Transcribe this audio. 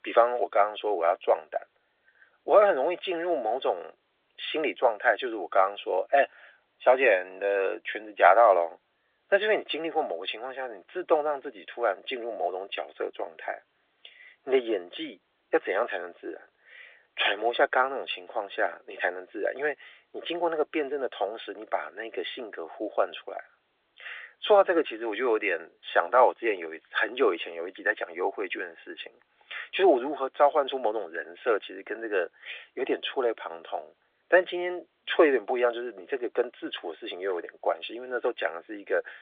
比方我刚刚说我要壮胆，我还很容易进入某种心理状态，就是我刚刚说，诶、哎、小姐，你的裙子夹到了、哦。那是因为你经历过某个情况下，你自动让自己突然进入某种角色状态，你的演技要怎样才能自然？揣摩一下刚刚那种情况下，你才能自然。因为你经过那个辩证的同时，你把那个性格呼唤出来说到这个，其实我就有点想到我之前有一很久以前有一集在讲优惠券的事情，就是我如何召唤出某种人设，其实跟这个有点触类旁通。但今天。会有点不一样，就是你这个跟自处的事情又有点关系，因为那时候讲的是一个